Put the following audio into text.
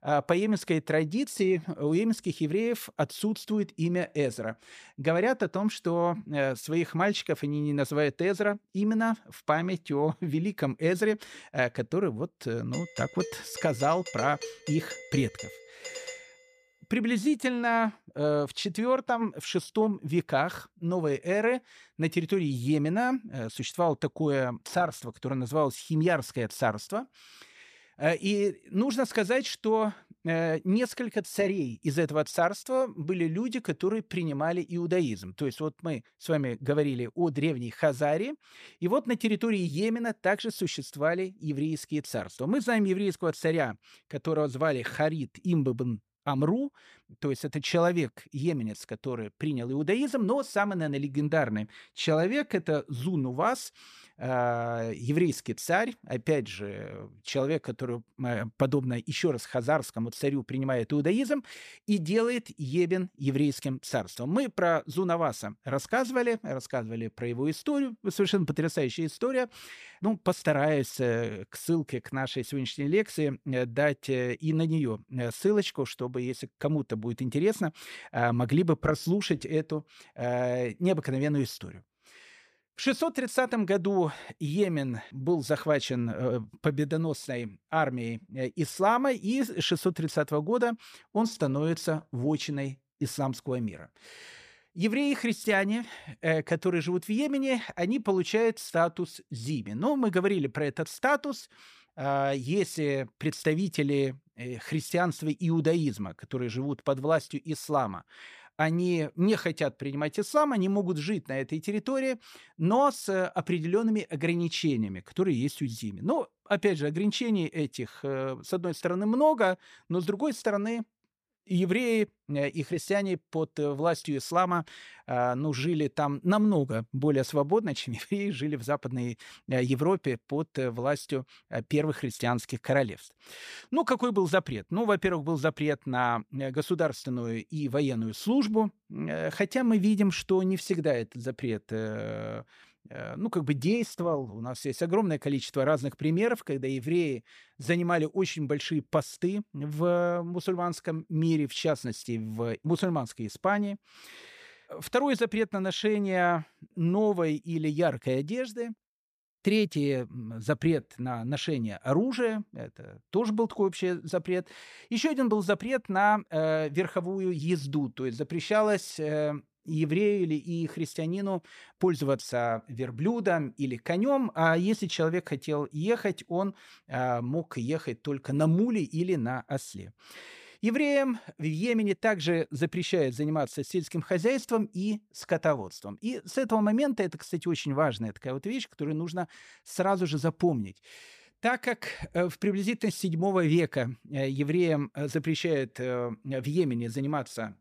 по еменской традиции у еменских евреев отсутствует имя Эзра. Говорят о том, что своих мальчиков они не называют Эзра, именно в память о великом Эзре, который вот ну, так вот сказал про их предков. Приблизительно в 4-6 в веках новой эры на территории Йемена существовало такое царство, которое называлось Химьярское царство. И нужно сказать, что Несколько царей из этого царства были люди, которые принимали иудаизм. То есть, вот мы с вами говорили о древней Хазаре, и вот на территории Йемена также существовали еврейские царства. Мы знаем еврейского царя, которого звали Харит Имбабн. Амру, то есть это человек еменец, который принял иудаизм, но самый, наверное, легендарный человек это Зуну Вас, еврейский царь, опять же, человек, который подобно еще раз хазарскому царю принимает иудаизм и делает Ебен еврейским царством. Мы про Зунаваса рассказывали, рассказывали про его историю, совершенно потрясающая история. Ну, постараюсь к ссылке к нашей сегодняшней лекции дать и на нее ссылочку, чтобы если кому-то будет интересно, могли бы прослушать эту необыкновенную историю. В 630 году Йемен был захвачен победоносной армией ислама, и с 630 года он становится вочиной исламского мира. Евреи и христиане, которые живут в Йемене, они получают статус зими. Но мы говорили про этот статус если представители христианства и иудаизма, которые живут под властью ислама, они не хотят принимать ислам, они могут жить на этой территории, но с определенными ограничениями, которые есть у зимы. Но, опять же, ограничений этих, с одной стороны, много, но, с другой стороны, и евреи и христиане под властью ислама ну, жили там намного более свободно, чем евреи, жили в Западной Европе под властью первых христианских королевств. Ну, какой был запрет? Ну, во-первых, был запрет на государственную и военную службу, хотя мы видим, что не всегда этот запрет ну, как бы действовал. У нас есть огромное количество разных примеров, когда евреи занимали очень большие посты в мусульманском мире, в частности, в мусульманской Испании. Второй запрет на ношение новой или яркой одежды. Третий запрет на ношение оружия. Это тоже был такой общий запрет. Еще один был запрет на верховую езду. То есть запрещалось еврею или и христианину пользоваться верблюдом или конем, а если человек хотел ехать, он мог ехать только на муле или на осле. Евреям в Йемене также запрещают заниматься сельским хозяйством и скотоводством. И с этого момента, это, кстати, очень важная такая вот вещь, которую нужно сразу же запомнить. Так как в приблизительно 7 века евреям запрещают в Йемене заниматься